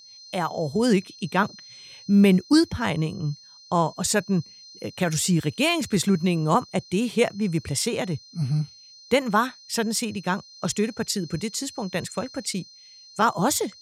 er overhovedet ikke i gang. Men udpegningen og, og, sådan kan du sige, regeringsbeslutningen om, at det er her, vi vil placere det. Mm-hmm. Den var sådan set i gang, og Støttepartiet på det tidspunkt, Dansk Folkeparti, var også